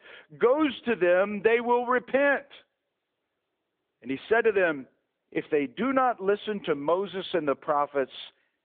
goes to them, they will repent. And he said to them, If they do not listen to Moses and the prophets,